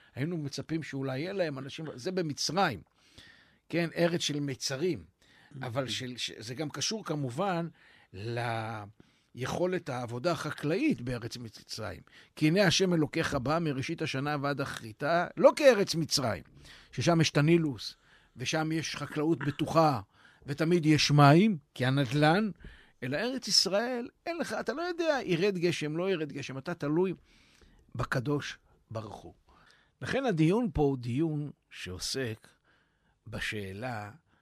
היינו מצפים שאולי יהיה להם אנשים... זה במצרים. כן, ארץ של מצרים. אבל ש... זה גם קשור כמובן ל... יכולת העבודה החקלאית בארץ מצרים. כי הנה השם אלוקיך בא מראשית השנה ועד אחריתה, לא כארץ מצרים, ששם יש את הנילוס, ושם יש חקלאות בטוחה, ותמיד יש מים, כי הנדל"ן, אלא ארץ ישראל, אין לך, אתה לא יודע, ירד גשם, לא ירד גשם, אתה תלוי בקדוש ברוך הוא. לכן הדיון פה הוא דיון שעוסק בשאלה